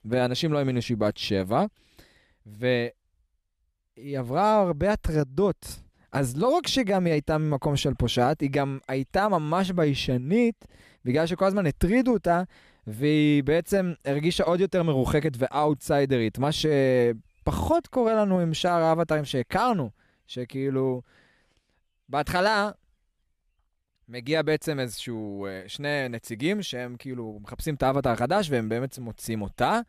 ואנשים לא האמינו שהיא בת שבע. והיא עברה הרבה הטרדות. אז לא רק שגם היא הייתה ממקום של פושעת, היא גם הייתה ממש ביישנית, בגלל שכל הזמן הטרידו אותה, והיא בעצם הרגישה עוד יותר מרוחקת ואוטסיידרית, מה שפחות קורה לנו עם שאר האווטארים שהכרנו, שכאילו, בהתחלה מגיע בעצם איזשהו... שני נציגים, שהם כאילו מחפשים את האווטאר החדש, והם באמת מוצאים אותה.